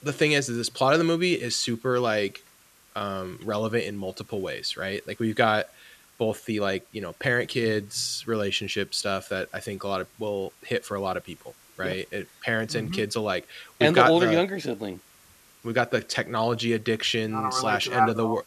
the thing is, is this plot of the movie is super like um relevant in multiple ways right like we've got both the like you know parent kids relationship stuff that i think a lot of will hit for a lot of people Right, yep. it, parents and mm-hmm. kids alike, we've and got the older the, younger sibling, we got the technology addiction slash end of at the